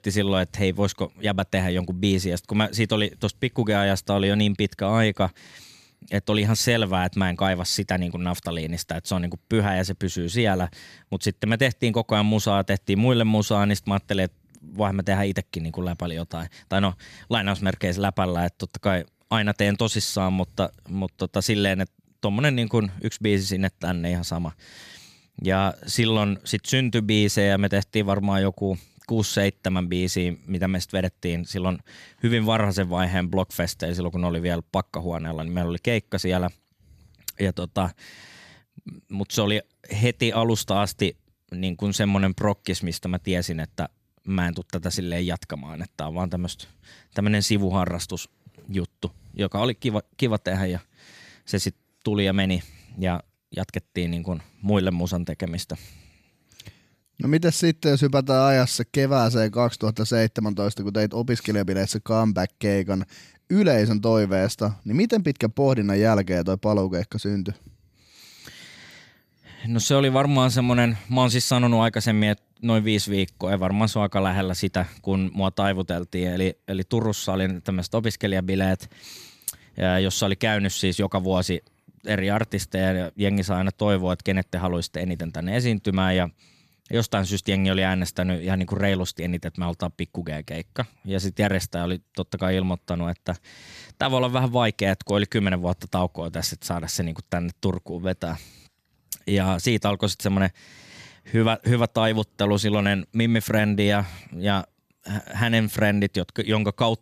silloin, että hei voisiko jäbä tehdä jonkun biisiä. Kun mä, siitä oli tuosta pikkukeajasta oli jo niin pitkä aika, että oli ihan selvää, että mä en kaiva sitä niinku naftaliinista, että se on niin kuin pyhä ja se pysyy siellä. Mutta sitten me tehtiin koko ajan musaa, tehtiin muille musaa, niin sitten mä ajattelin, että Vähän mä tehdään itsekin niin kuin jotain. Tai no, lainausmerkeissä läpällä, että totta kai aina teen tosissaan, mutta, mutta tota silleen, että tuommoinen niin yksi biisi sinne tänne ihan sama. Ja silloin sitten syntyi biisejä, ja me tehtiin varmaan joku 6-7 biisi, mitä me sitten vedettiin silloin hyvin varhaisen vaiheen blogfesteen, silloin kun oli vielä pakkahuoneella, niin meillä oli keikka siellä. Tota, Mutta se oli heti alusta asti niin semmoinen prokkis, mistä mä tiesin, että mä en tullut tätä silleen jatkamaan, että tämä on vaan tämmöinen sivuharrastusjuttu, joka oli kiva, kiva tehdä ja se sitten tuli ja meni. ja jatkettiin niin kuin muille musan tekemistä. No mitä sitten, jos hypätään ajassa kevääseen 2017, kun teit opiskelijabileissä comeback-keikan yleisön toiveesta, niin miten pitkä pohdinnan jälkeen toi palukeikka syntyi? No se oli varmaan semmoinen, mä oon siis sanonut aikaisemmin, että noin viisi viikkoa, ei varmaan se on aika lähellä sitä, kun mua taivuteltiin, eli, eli Turussa oli tämmöiset opiskelijabileet, jossa oli käynyt siis joka vuosi eri artisteja ja jengi saa aina toivoa, että kenette te haluaisitte eniten tänne esiintymään ja jostain syystä jengi oli äänestänyt ihan niinku reilusti eniten, että me oltaan keikka ja sitten järjestäjä oli totta kai ilmoittanut, että tämä voi olla vähän vaikea, että kun oli 10 vuotta taukoa tässä, että saada se niinku tänne Turkuun vetää ja siitä alkoi sitten semmoinen hyvä, hyvä taivuttelu, silloinen Mimmi ja, ja hänen frendit, jonka